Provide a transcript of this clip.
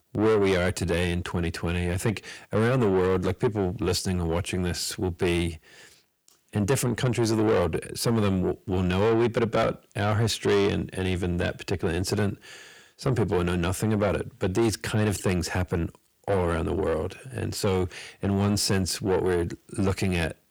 where we are today in 2020. I think around the world, like people listening or watching this, will be in different countries of the world. Some of them will, will know a wee bit about our history and and even that particular incident. Some people will know nothing about it. But these kind of things happen all around the world and so in one sense what we're looking at